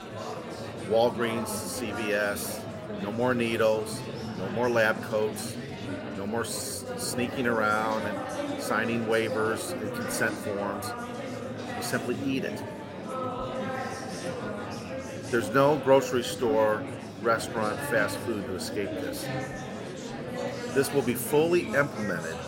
walgreens cvs no more needles no more lab coats no more s- sneaking around and signing waivers and consent forms. You simply eat it. There's no grocery store, restaurant, fast food to escape this. This will be fully implemented